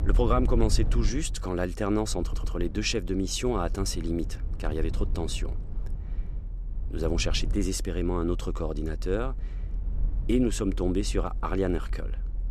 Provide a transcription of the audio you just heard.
Le programme commençait tout juste quand l'alternance entre les deux chefs de mission a atteint ses limites, car il y avait trop de tensions. Nous avons cherché désespérément un autre coordinateur, et nous sommes tombés sur Arlian Herkel